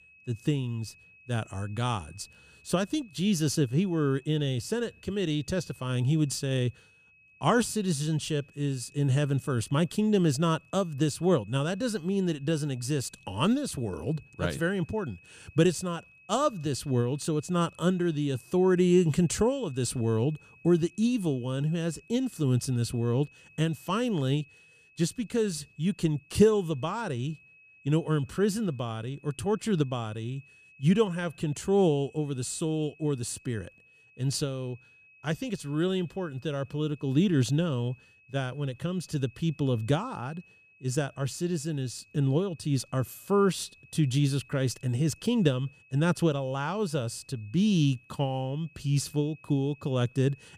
the things that are God's. So I think Jesus, if he were in a Senate committee testifying, he would say, Our citizenship is in heaven first. My kingdom is not of this world. Now, that doesn't mean that it doesn't exist on this world. That's very important. But it's not of this world. So it's not under the authority and control of this world or the evil one who has influence in this world. And finally, just because you can kill the body, you know, or imprison the body or torture the body, you don't have control over the soul or the spirit. And so I think it's really important that our political leaders know that when it comes to the people of God, is that our citizens and loyalties are first to Jesus Christ and his kingdom. And that's what allows us to be calm, peaceful, cool, collected,